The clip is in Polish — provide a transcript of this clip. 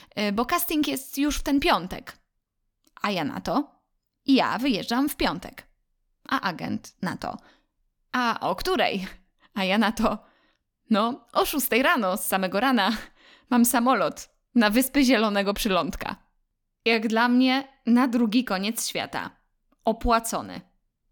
bo casting jest już w ten piątek. A ja na to? I ja wyjeżdżam w piątek. A agent na to. A o której? A ja na to? No, o 6 rano, z samego rana. Mam samolot na Wyspy Zielonego Przylądka. Jak dla mnie na drugi koniec świata. Opłacony.